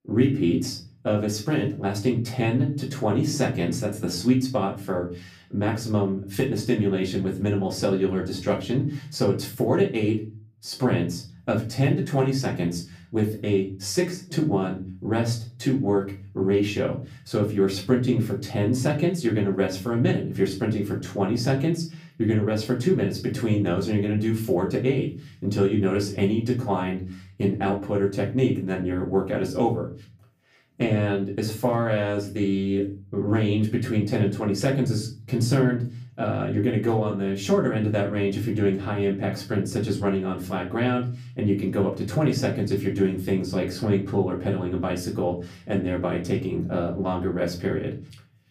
repeats of a sprint lasting 10 to 20 seconds. That's the sweet spot for maximum fitness stimulation with minimal cellular destruction. So it's four to eight sprints. Of 10 to 20 seconds with a six to one rest to work ratio. So if you're sprinting for 10 seconds, you're going to rest for a minute. If you're sprinting for 20 seconds, you're going to rest for two minutes between those and you're going to do four to eight until you notice any decline in output or technique and then your workout is over. And as far as the Range between 10 and 20 seconds is concerned. Uh, you're going to go on the shorter end of that range if you're doing high impact sprints, such as running on flat ground. And you can go up to 20 seconds if you're doing things like swing, pool or pedaling a bicycle and thereby taking a longer rest period.